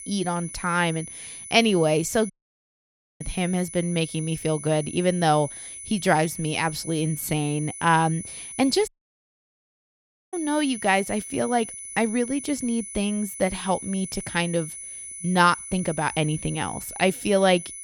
eat on time. And anyway, so with him has been making me feel good, even though he drives me absolutely insane. Um, and just don't know you guys i feel like i really just need things that help me to kind of not think about anything else i feel like